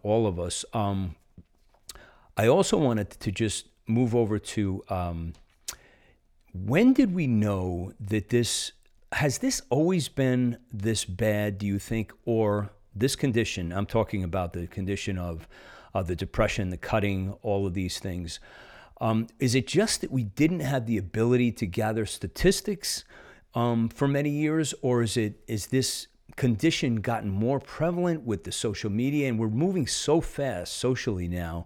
all of us. Um, I also wanted to just move over to um, when did we know that this has this always been this bad? Do you think or this condition? I'm talking about the condition of of the depression, the cutting, all of these things. Um, is it just that we didn't have the ability to gather statistics um, for many years, or is it is this condition gotten more prevalent with the social media? And we're moving so fast socially now